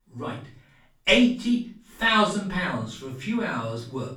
right. £80,000 for a few hours'